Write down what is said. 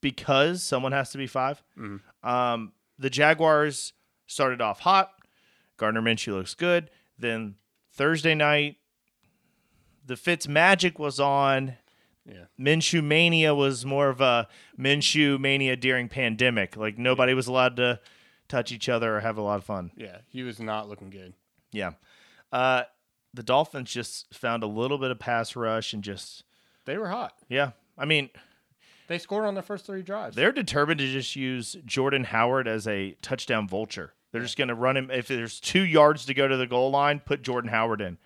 because someone has to be five mm-hmm. um, the jaguars started off hot gardner minshew looks good then thursday night the fitz magic was on yeah, Minshew mania was more of a Minshew mania during pandemic. Like nobody was allowed to touch each other or have a lot of fun. Yeah, he was not looking good. Yeah, Uh the Dolphins just found a little bit of pass rush and just they were hot. Yeah, I mean they scored on their first three drives. They're determined to just use Jordan Howard as a touchdown vulture. They're yeah. just going to run him if there's two yards to go to the goal line, put Jordan Howard in.